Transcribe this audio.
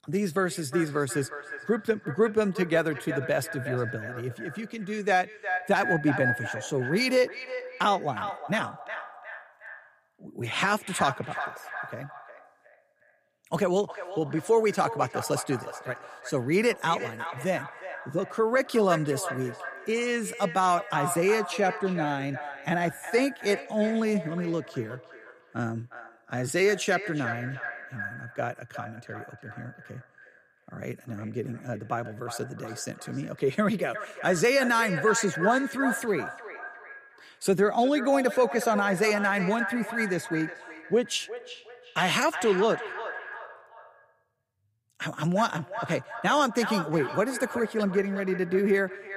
these verses, these verses group them, group them together to the best of your ability. If, if you can do that, that will be beneficial. So read it, outline it now we have to talk about this okay okay well well before we talk about this let's do this all right so read it outline it then the curriculum this week is about isaiah chapter 9 and i think it only let me look here um, isaiah chapter 9 hang on i've got a commentary open here okay all right and now i'm getting uh, the bible verse of the day sent to me okay here we go isaiah 9 verses 1 through 3 so they're only going to focus on Isaiah nine one through three this week, which I have to look. I'm, I'm okay now. I'm thinking, wait, what is the curriculum getting ready to do here?